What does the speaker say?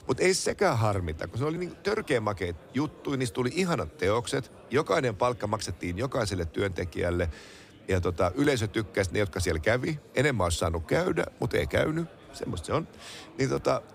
Mutta ei sekään harmita, kun se oli niinku törkeä makea juttu, ja niistä tuli ihanat teokset. Jokainen palkka maksettiin jokaiselle työntekijälle. Ja tota, yleisö tykkäsi ne, jotka siellä kävi. Enemmän olisi saanut käydä, mutta ei käynyt. Semmoista se on. Niin tota,